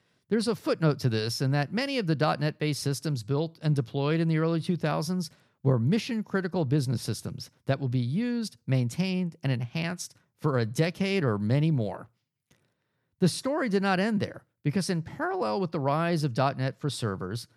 there's a footnote to this in that many of the .NET-based systems built and deployed in the early 2000s were mission-critical business systems that will be used, maintained, and enhanced for a decade or many more. The story did not end there, because in parallel with the rise of .NET for servers,